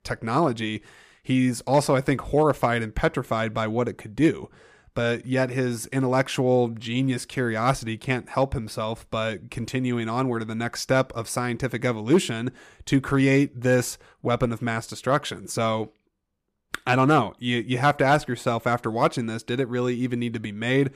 technology he's also I think horrified and petrified by what it could do but yet his intellectual genius curiosity can't help himself but continuing onward to the next step of scientific evolution to create this weapon of mass destruction so, I don't know. You, you have to ask yourself after watching this, did it really even need to be made,